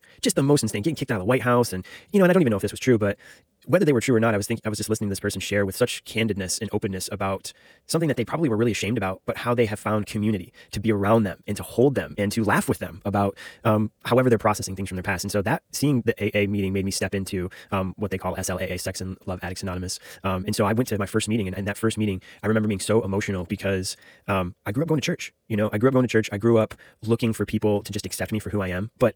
just the most insane getting kicked out of the white house and you know and i don't even know if this was true but whether they were true or not i was thinking i was just listening to this person share with such candidness and openness about Something that they probably were really ashamed about, but how they have found community to be around them and to hold them and to laugh with them about um, however they're processing things from their past. And so that seeing the AA meeting made me step into um, what they call SLAA, Sex and Love Addicts Anonymous. Um, and so I went to my first meeting, and in that first meeting, I remember being so emotional because. Um, I grew up going to church. You know, I grew up going to church. I grew up looking for people to just accept me for who I am. But